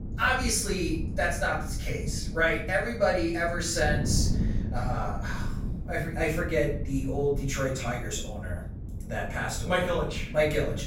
obviously, that's not the case, right? Everybody ever since... Uh, I, for- I forget the old Detroit Tigers owner that passed away. Mike Gillich. Mike Gillich.